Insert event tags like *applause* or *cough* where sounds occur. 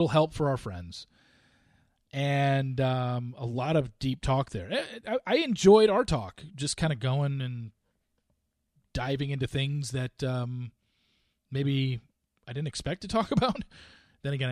help for our friends. And um, a lot of deep talk there. I enjoyed our talk, just kind of going and diving into things that um, maybe I didn't expect to talk about. *laughs* then again,